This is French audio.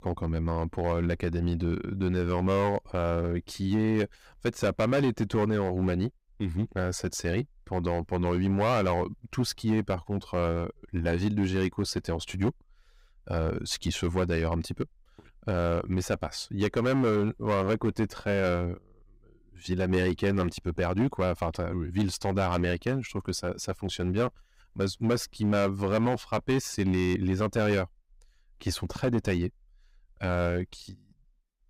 quand même hein, pour l'académie de, de Nevermore euh, qui est en fait ça a pas mal été tourné en Roumanie mm-hmm. cette série pendant pendant huit mois. Alors tout ce qui est par contre euh, la ville de Jéricho c'était en studio euh, ce qui se voit d'ailleurs un petit peu. Euh, mais ça passe. Il y a quand même euh, un vrai côté très euh, ville américaine, un petit peu perdue, enfin oui. ville standard américaine, je trouve que ça, ça fonctionne bien. Bah, c- moi, ce qui m'a vraiment frappé, c'est les, les intérieurs, qui sont très détaillés. Euh, qui...